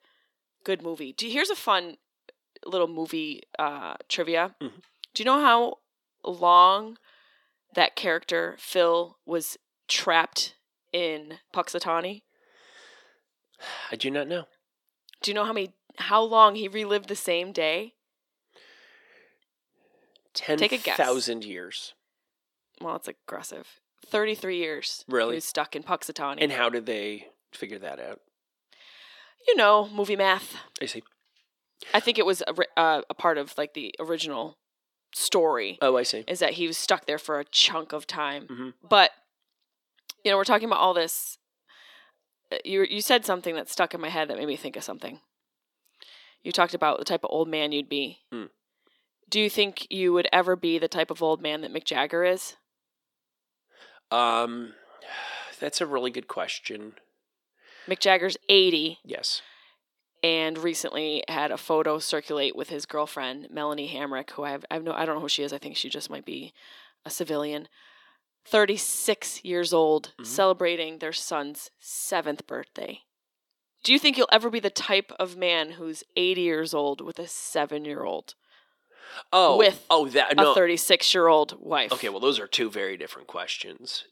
good movie. Do here's a fun little movie uh, trivia. Mm-hmm. Do you know how long that character Phil was trapped in Puxatani? I do not know. Do you know how many, how long he relived the same day? Ten thousand years. Well, that's aggressive. Thirty-three years. Really, he was stuck in Puxitani. And how did they figure that out? You know, movie math. I see. I think it was a, uh, a part of like the original story. Oh, I see. Is that he was stuck there for a chunk of time? Mm-hmm. But you know, we're talking about all this. You, you said something that stuck in my head that made me think of something you talked about the type of old man you'd be hmm. do you think you would ever be the type of old man that mick jagger is um, that's a really good question mick jagger's 80 yes and recently had a photo circulate with his girlfriend melanie hamrick who i know I, I don't know who she is i think she just might be a civilian 36 years old mm-hmm. celebrating their son's seventh birthday. Do you think you'll ever be the type of man who's 80 years old with a seven year old? Oh, with oh, that, no. a 36 year old wife. Okay, well, those are two very different questions.